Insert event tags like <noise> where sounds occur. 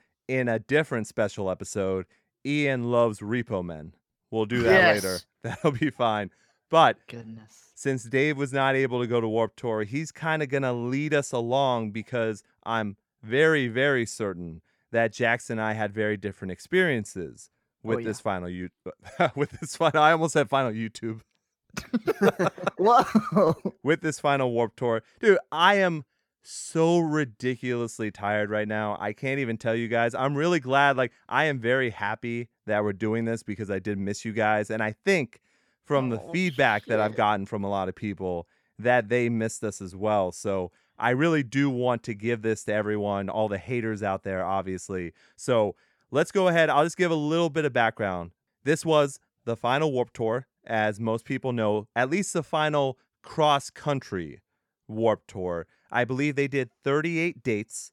in a different special episode. Ian Loves Repo Men. We'll do that yes. later. That'll be fine. But goodness. Since Dave was not able to go to Warp Tour, he's kind of going to lead us along because I'm very very certain that Jax and I had very different experiences. With oh, this yeah. final You, <laughs> with this final, I almost said final YouTube. <laughs> <laughs> Whoa! With this final Warp Tour, dude, I am so ridiculously tired right now. I can't even tell you guys. I'm really glad, like, I am very happy that we're doing this because I did miss you guys, and I think from oh, the feedback shit. that I've gotten from a lot of people that they missed us as well. So I really do want to give this to everyone, all the haters out there, obviously. So. Let's go ahead. I'll just give a little bit of background. This was the final Warp Tour, as most people know, at least the final cross-country Warp Tour. I believe they did 38 dates,